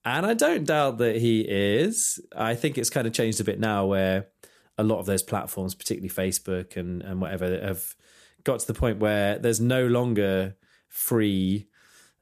and I don't doubt that he is. I think it's kind of changed a bit now where a lot of those platforms, particularly Facebook and, and whatever, have got to the point where there's no longer free